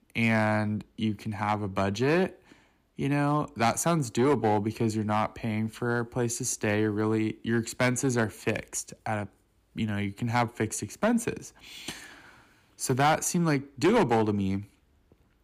and you can have a budget. You know, that sounds doable because you're not paying for a place to stay. you really your expenses are fixed at a you know, you can have fixed expenses. So that seemed like doable to me.